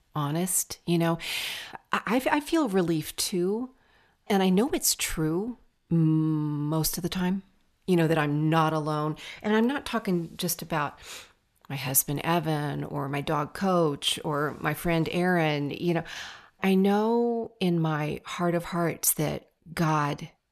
honest you know i i feel relief too and i know it's true most of the time, you know, that I'm not alone. And I'm not talking just about my husband, Evan, or my dog, Coach, or my friend, Aaron. You know, I know in my heart of hearts that God